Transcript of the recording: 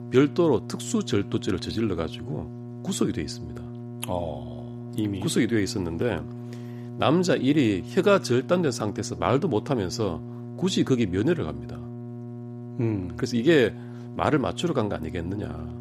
별도로 특수 절도죄를 저질러가지고 구속이 돼 있습니다. 어, 이미. 구속이 돼 있었는데, 남자 1이 혀가 절단된 상태에서 말도 못하면서 굳이 거기 면회를 갑니다. 음. 그래서 이게 말을 맞추러 간거